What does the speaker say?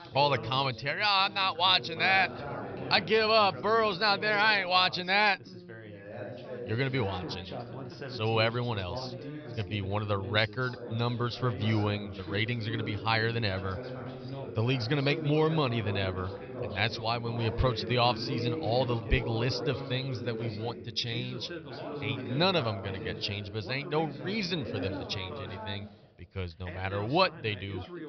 all the commentary. Oh, I'm not watching that. I give up. Burrow's not there. I ain't watching that. You're going to be watching. So, everyone else. is going to be one of the record numbers for viewing. The ratings are going to be higher than ever. The league's going to make more money than ever. And that's why when we approach the offseason, all the big list of things that we want to change, ain't none of them going to get changed but there ain't no reason for them to change anything because no matter what they do,